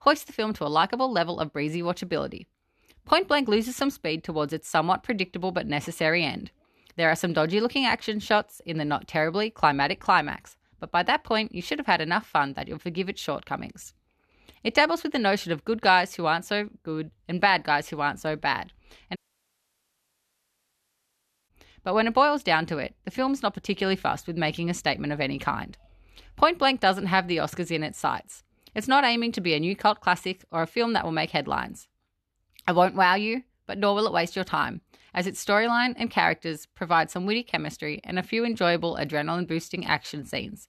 hoist the film to a likable level of breezy watchability. Point blank loses some speed towards its somewhat predictable but necessary end. There are some dodgy looking action shots in the not terribly climatic climax, but by that point you should have had enough fun that you'll forgive its shortcomings. It dabbles with the notion of good guys who aren't so good and bad guys who aren't so bad, and but when it boils down to it, the film's not particularly fussed with making a statement of any kind. point blank doesn't have the oscars in its sights. it's not aiming to be a new cult classic or a film that will make headlines. i won't wow you, but nor will it waste your time, as its storyline and characters provide some witty chemistry and a few enjoyable adrenaline-boosting action scenes,